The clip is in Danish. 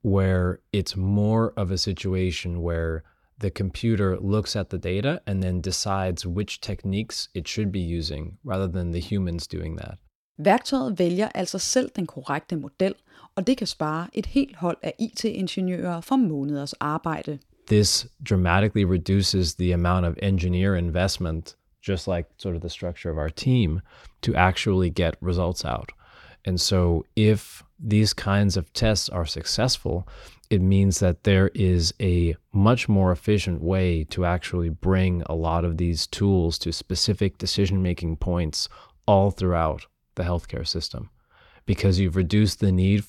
where it's more of a situation where, the computer looks at the data and then decides which techniques it should be using, rather than the humans doing that. model, spare hold IT for This dramatically reduces the amount of engineer investment, just like sort of the structure of our team to actually get results out. And so, if these kinds of tests are successful. It means that there is a much more efficient way to actually bring a lot of these tools to specific decision-making points all throughout the healthcare system, because you've reduced the need